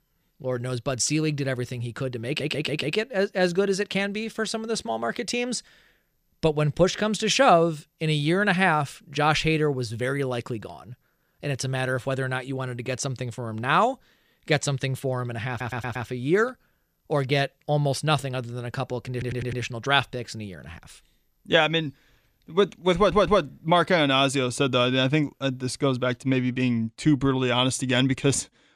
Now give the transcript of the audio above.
Lord knows, Bud Selig did everything he could to make it as, as good as it can be for some of the small market teams. But when push comes to shove, in a year and a half, Josh Hader was very likely gone. And it's a matter of whether or not you wanted to get something for him now, get something for him in a half a year, or get almost nothing other than a couple of conditional draft picks in a year and a half. Yeah. I mean, with with what Mark Ionazio said, though, I, mean, I think this goes back to maybe being too brutally honest again because.